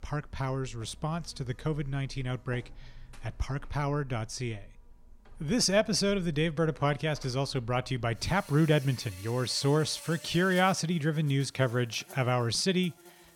Park Power's response to the COVID 19 outbreak at parkpower.ca. This episode of the Dave Berta podcast is also brought to you by Taproot Edmonton, your source for curiosity driven news coverage of our city